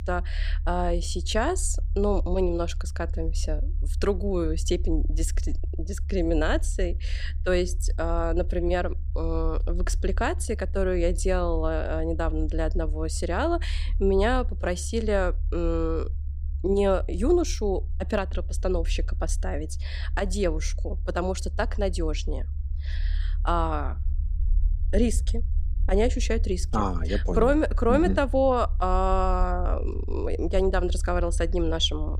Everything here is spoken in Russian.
сейчас, ну мы немножко скатываемся в другую степень дискриминации. то есть, например в экспликации, которую я делала недавно для одного сериала, меня попросили не юношу-оператора-постановщика поставить, а девушку, потому что так надежнее. А, риски. Они ощущают риски. А, я понял. Кроме, кроме того, а, я недавно разговаривала с одним нашим